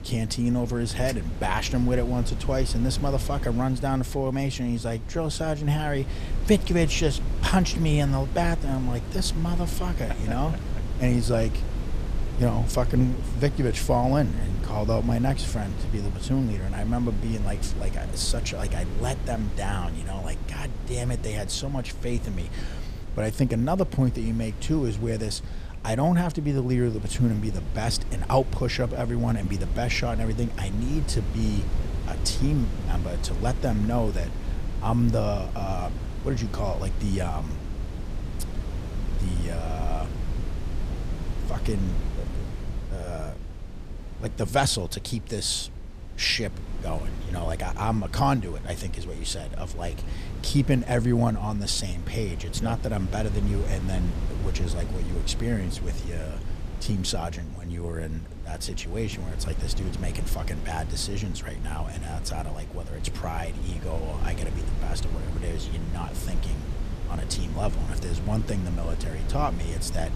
canteen over his head and bashed him with it once or twice. And this motherfucker runs down to formation and he's like, "Drill Sergeant Harry, Vitevich just punched me in the bathroom." I'm like, "This motherfucker," you know. and he's like, "You know, fucking Vitevich, fall in," and called out my next friend to be the platoon leader. And I remember being like, like such, like I let them down, you know. Like, god damn it, they had so much faith in me but i think another point that you make too is where this i don't have to be the leader of the platoon and be the best and out push up everyone and be the best shot and everything i need to be a team member to let them know that i'm the uh, what did you call it like the um, the uh fucking uh like the vessel to keep this Ship going, you know, like I, I'm a conduit, I think is what you said, of like keeping everyone on the same page. It's yeah. not that I'm better than you, and then which is like what you experienced with your team sergeant when you were in that situation where it's like this dude's making fucking bad decisions right now, and that's out of like whether it's pride, ego, or I gotta be the best, or whatever it is, you're not thinking. On a team level. And if there's one thing the military taught me, it's that